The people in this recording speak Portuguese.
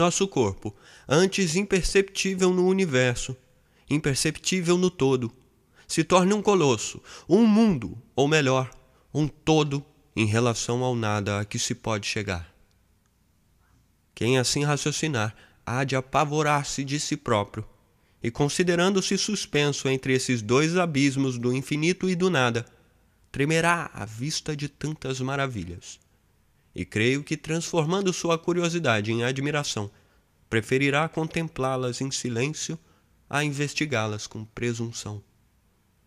corpo, antes imperceptível no universo, imperceptível no todo se torna um colosso um mundo ou melhor um todo em relação ao nada a que se pode chegar quem assim raciocinar há de apavorar-se de si próprio e considerando-se suspenso entre esses dois abismos do infinito e do nada tremerá à vista de tantas maravilhas e creio que transformando sua curiosidade em admiração preferirá contemplá-las em silêncio a investigá-las com presunção.